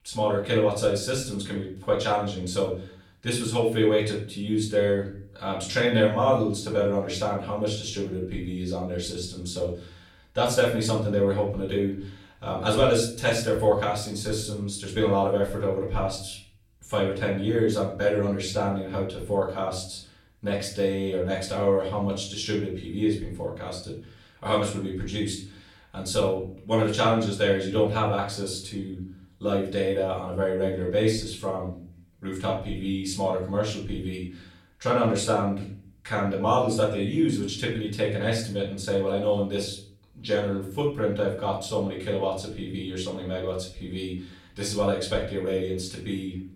smaller kilowatt sized systems can be quite challenging. So, this was hopefully a way to, to, use their, uh, to train their models to better understand how much distributed PV is on their system. So, that's definitely something they were hoping to do, um, as well as test their forecasting systems. There's been a lot of effort over the past five or ten years on better understanding how to forecast. Next day or next hour, how much distributed PV is being forecasted or how much will be produced. And so, one of the challenges there is you don't have access to live data on a very regular basis from rooftop PV, smaller commercial PV. I'm trying to understand can the models that they use, which typically take an estimate and say, well, I know in this general footprint I've got so many kilowatts of PV or so many megawatts of PV. This is what I expect the irradiance to be.